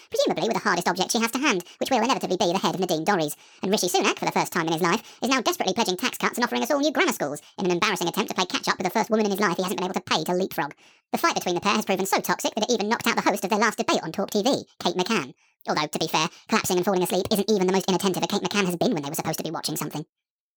presumably with the hardest object she has to hand, which will inevitably be the head of Nadine Dorries. And Rishi Sunak, for the first time in his life, is now desperately pledging tax cuts and offering us all new grammar schools, in an embarrassing attempt to play catch-up with the first woman in his life he hasn't been able to pay to leapfrog. The fight between the pair has proven so toxic that it even knocked out the host of their last debate on Talk TV, Kate McCann. Although, to be fair, collapsing and falling asleep isn't even the most inattentive a Kate McCann has been when they were supposed to be watching something.